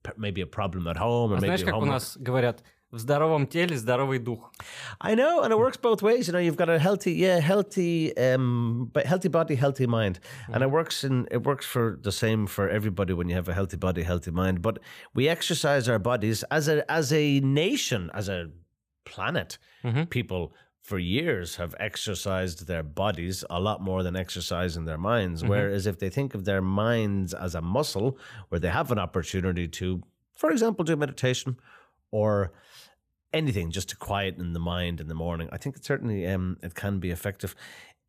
P- maybe a problem at home or а maybe знаешь, at home. Говорят, I know, and it works both ways. You know, you've got a healthy, yeah, healthy, um, healthy body, healthy mind, mm-hmm. and it works in. It works for the same for everybody when you have a healthy body, healthy mind. But we exercise our bodies as a, as a nation, as a planet, mm-hmm. people for years, have exercised their bodies a lot more than exercising their minds. Whereas mm-hmm. if they think of their minds as a muscle, where they have an opportunity to, for example, do meditation or anything just to quieten the mind in the morning, I think it certainly um, it can be effective.